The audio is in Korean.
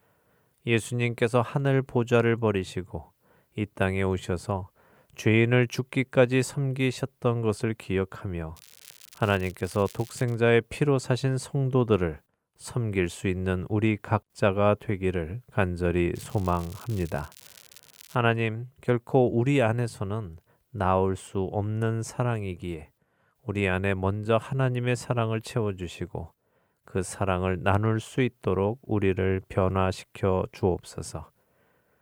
예수님께서 하늘 보좌를 버리시고 이 땅에 오셔서 죄인을 죽기까지 섬기셨던 것을 기억하며 하나님께서 독생자의 피로 사신 성도들을 섬길 수 있는 우리 각자가 되기를 간절히 소망합니다. 하나님, 결코 우리 안에서는 나올 수 없는 사랑이기에 우리 안에 먼저 하나님의 사랑을 채워주시고 그 사랑을 나눌 수 있도록 우리를 변화시켜 주옵소서.